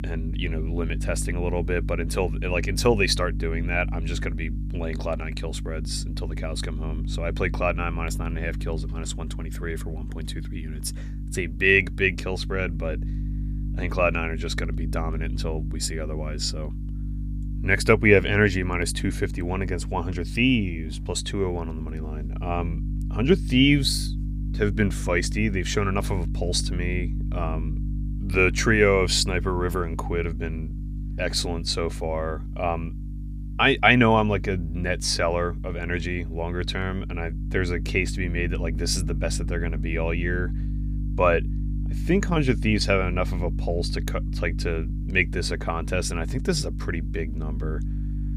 and, you know, limit testing a little bit. But until, like, until they start doing that, I'm just going to be laying Cloud Nine kill spreads until the cows come home. So I played Cloud Nine minus nine and a half kills at minus 123 for 1.23 units. It's a big, big kill spread, but I think Cloud Nine are just going to be dominant until we see otherwise. So. Next up, we have Energy minus two fifty one against one hundred Thieves plus two hundred one on the money line. Um, one hundred Thieves have been feisty; they've shown enough of a pulse to me. Um, the trio of Sniper, River, and Quid have been excellent so far. Um, I I know I'm like a net seller of Energy longer term, and I there's a case to be made that like this is the best that they're going to be all year, but i think 100 thieves have enough of a pulse to, co- to like to make this a contest and i think this is a pretty big number